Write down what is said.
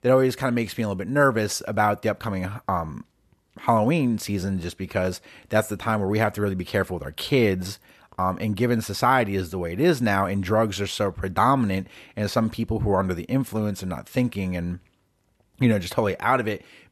that always kind of makes me a little bit nervous about the upcoming um, Halloween season, just because that's the time where we have to really be careful with our kids. Um, and given society is the way it is now, and drugs are so predominant, and some people who are under the influence and not thinking and you know just totally out of it